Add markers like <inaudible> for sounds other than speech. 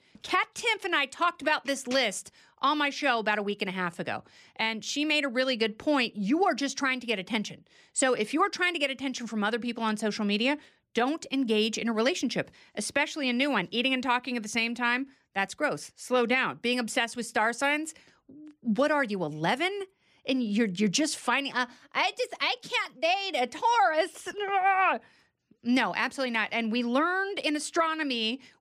Kat Timp and I talked about this list on my show about a week and a half ago, and she made a really good point. You are just trying to get attention. So if you are trying to get attention from other people on social media, don't engage in a relationship, especially a new one. Eating and talking at the same time, that's gross. Slow down. Being obsessed with star signs, what are you, 11? And you're you're just finding. Uh, I just I can't date a Taurus. <sighs> no, absolutely not. And we learned in astronomy